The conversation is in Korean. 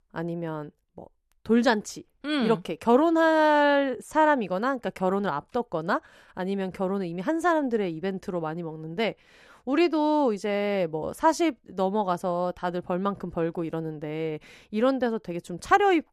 아니면 돌잔치 음. 이렇게 결혼할 사람이거나 그러니까 결혼을 앞뒀거나 아니면 결혼을 이미 한 사람들의 이벤트로 많이 먹는데 우리도 이제 뭐40 넘어가서 다들 벌 만큼 벌고 이러는데 이런 데서 되게 좀